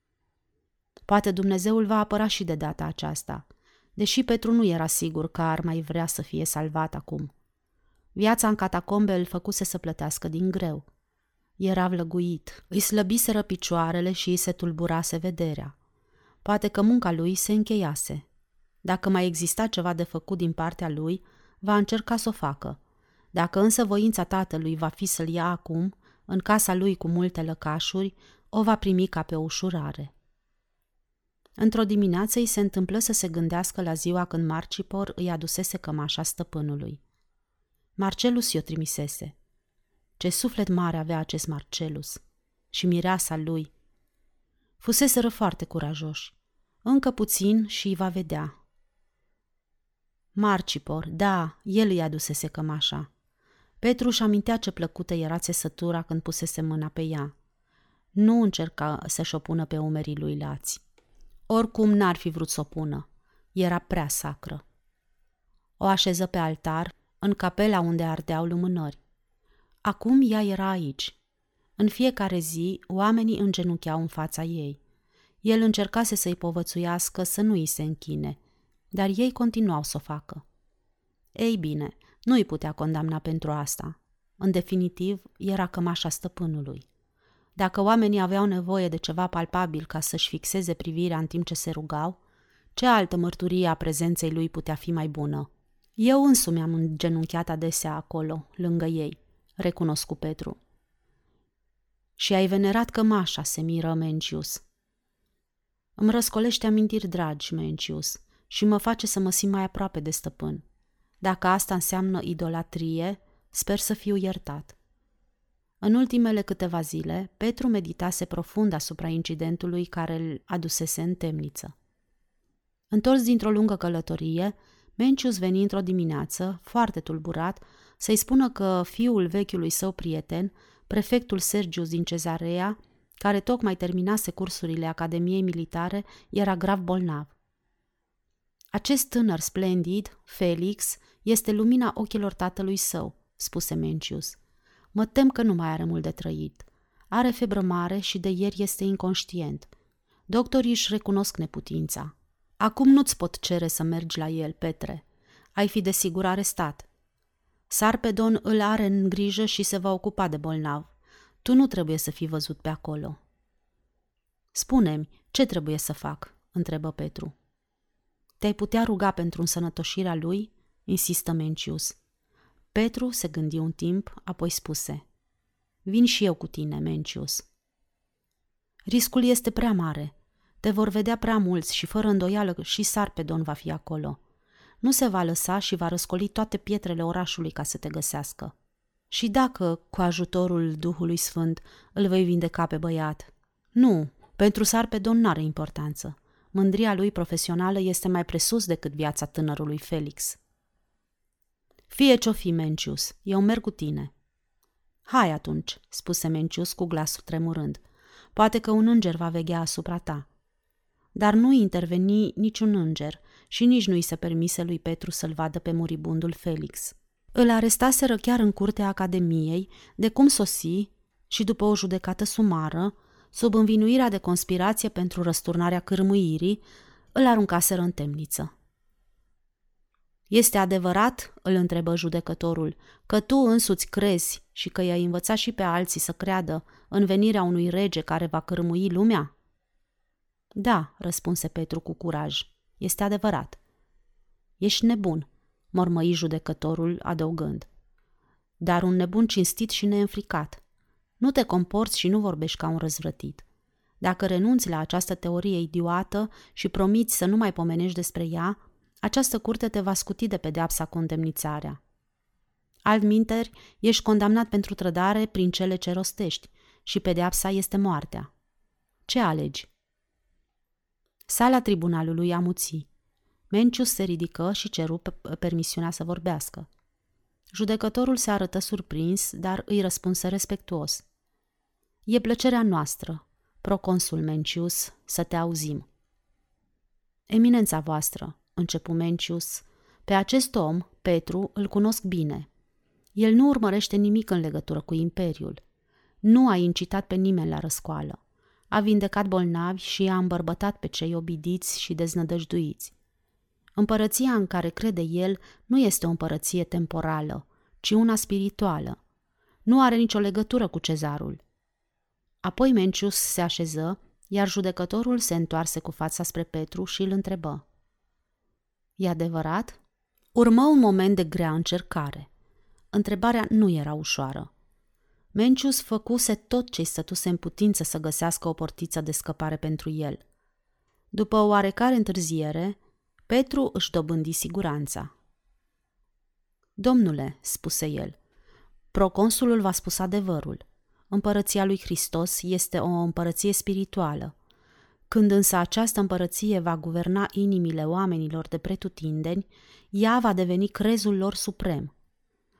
Poate Dumnezeul va apăra și de data aceasta, deși Petru nu era sigur că ar mai vrea să fie salvat acum. Viața în catacombe îl făcuse să plătească din greu. Era vlăguit. Îi slăbiseră picioarele și îi se tulburase vederea. Poate că munca lui se încheiase. Dacă mai exista ceva de făcut din partea lui, va încerca să o facă. Dacă însă voința tatălui va fi să-l ia acum în casa lui cu multe lăcașuri, o va primi ca pe ușurare. Într-o dimineață îi se întâmplă să se gândească la ziua când Marcipor îi adusese cămașa stăpânului. Marcelus i-o trimisese. Ce suflet mare avea acest Marcelus și mireasa lui. Fuseseră foarte curajoși. Încă puțin și îi va vedea. Marcipor, da, el îi adusese cămașa. Petru își amintea ce plăcută era țesătura când pusese mâna pe ea. Nu încerca să-și opună pe umerii lui lați. Oricum n-ar fi vrut să o pună. Era prea sacră. O așeză pe altar, în capela unde ardeau lumânări. Acum ea era aici. În fiecare zi, oamenii îngenucheau în fața ei. El încercase să-i povățuiască să nu-i se închine, dar ei continuau să o facă. Ei bine, nu i putea condamna pentru asta. În definitiv, era cămașa stăpânului. Dacă oamenii aveau nevoie de ceva palpabil ca să-și fixeze privirea în timp ce se rugau, ce altă mărturie a prezenței lui putea fi mai bună? Eu însumi am genunchiat adesea acolo, lângă ei, recunoscut Petru. Și ai venerat cămașa, se miră, Mencius. Îmi răscolește amintiri dragi, Mencius, și mă face să mă simt mai aproape de stăpân. Dacă asta înseamnă idolatrie, sper să fiu iertat. În ultimele câteva zile, Petru meditase profund asupra incidentului care îl adusese în temniță. Întors dintr-o lungă călătorie, Mencius veni într-o dimineață, foarte tulburat, să-i spună că fiul vechiului său prieten, prefectul Sergius din Cezarea, care tocmai terminase cursurile Academiei Militare, era grav bolnav. Acest tânăr splendid, Felix, este lumina ochilor tatălui său, spuse Mencius. Mă tem că nu mai are mult de trăit. Are febră mare și de ieri este inconștient. Doctorii își recunosc neputința. Acum nu-ți pot cere să mergi la el, Petre. Ai fi desigur arestat. Sarpedon îl are în grijă și se va ocupa de bolnav. Tu nu trebuie să fii văzut pe acolo. Spune-mi ce trebuie să fac, întrebă Petru. Te-ai putea ruga pentru însănătoșirea lui, insistă Mencius. Petru se gândi un timp, apoi spuse. Vin și eu cu tine, Mencius. Riscul este prea mare. Te vor vedea prea mulți și fără îndoială și Sarpedon va fi acolo. Nu se va lăsa și va răscoli toate pietrele orașului ca să te găsească. Și dacă, cu ajutorul Duhului Sfânt, îl vei vindeca pe băiat? Nu, pentru Sarpedon nu are importanță mândria lui profesională este mai presus decât viața tânărului Felix. Fie ce-o fi, Mencius, eu merg cu tine. Hai atunci, spuse Mencius cu glasul tremurând. Poate că un înger va veghea asupra ta. Dar nu interveni niciun înger și nici nu-i se permise lui Petru să-l vadă pe muribundul Felix. Îl arestaseră chiar în curtea Academiei, de cum sosi și după o judecată sumară, sub învinuirea de conspirație pentru răsturnarea cârmâirii, îl aruncaseră în temniță. Este adevărat, îl întrebă judecătorul, că tu însuți crezi și că i-ai învățat și pe alții să creadă în venirea unui rege care va cărmui lumea? Da, răspunse Petru cu curaj, este adevărat. Ești nebun, mormăi judecătorul adăugând, dar un nebun cinstit și neînfricat. Nu te comporți și nu vorbești ca un răzvrătit. Dacă renunți la această teorie idioată și promiți să nu mai pomenești despre ea, această curte te va scuti de pedeapsa condemnițarea. Altminteri, ești condamnat pentru trădare prin cele ce rostești și pedeapsa este moartea. Ce alegi? Sala tribunalului a muții. Mencius se ridică și ceru pe permisiunea să vorbească. Judecătorul se arătă surprins, dar îi răspunsă respectuos. E plăcerea noastră, proconsul Mencius, să te auzim. Eminența voastră, începu Mencius, pe acest om, Petru, îl cunosc bine. El nu urmărește nimic în legătură cu imperiul. Nu a incitat pe nimeni la răscoală. A vindecat bolnavi și a îmbărbătat pe cei obidiți și deznădăjduiți. Împărăția în care crede el nu este o împărăție temporală, ci una spirituală. Nu are nicio legătură cu cezarul. Apoi Mencius se așeză, iar judecătorul se întoarse cu fața spre Petru și îl întrebă. E adevărat? Urmă un moment de grea încercare. Întrebarea nu era ușoară. Mencius făcuse tot ce-i stătuse în putință să găsească o portiță de scăpare pentru el. După o oarecare întârziere, Petru își dobândi siguranța. Domnule, spuse el, proconsulul v-a spus adevărul. Împărăția lui Hristos este o împărăție spirituală. Când însă această împărăție va guverna inimile oamenilor de pretutindeni, ea va deveni crezul lor suprem.